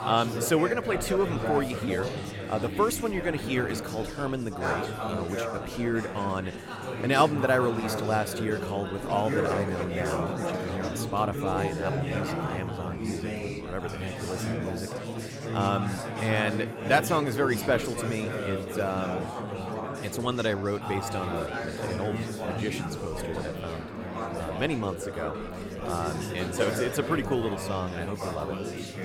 Um, so we're gonna play two of them for you here. Uh, the first one you're gonna hear is called "Herman the Great," uh, which appeared on an album that I released last year called "With All That I Know Now," which you can hear on Spotify and Apple Music and Amazon Music and wherever the heck you listen to music. Um, and that song is very special to me. It's um, it's one that I wrote based on a an, an old magician's poster that I found. Uh, many months ago, um, and so it's it's a pretty cool little song, and I hope you love it.